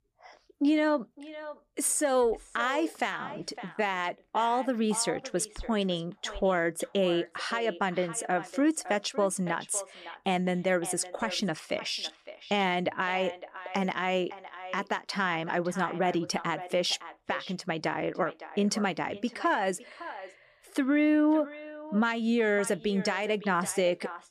You know. So, I found that all the research was pointing towards a high abundance of fruits, vegetables, nuts. And then there was this question of fish. And I, and I, at that time, I was not ready to add fish back into my diet or into my diet because through my years of being diet agnostic